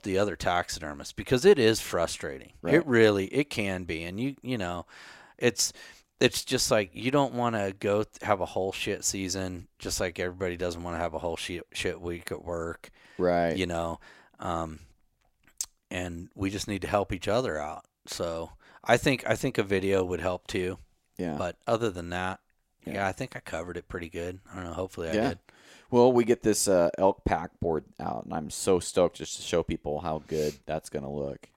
the other taxidermists because it is frustrating. Right. It really. It can be, and you you know, it's it's just like you don't want to go have a whole shit season, just like everybody doesn't want to have a whole shit shit week at work, right? You know. Um, and we just need to help each other out. So I think, I think a video would help too. Yeah. But other than that, yeah, yeah I think I covered it pretty good. I don't know. Hopefully yeah. I did. Well, we get this, uh, elk pack board out and I'm so stoked just to show people how good that's going to look.